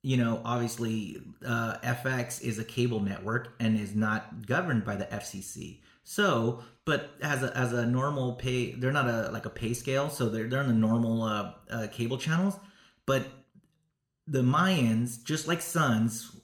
you know obviously uh, fx is a cable network and is not governed by the fcc so but as a as a normal pay they're not a like a pay scale so they're, they're in the normal uh, uh cable channels but the mayans just like suns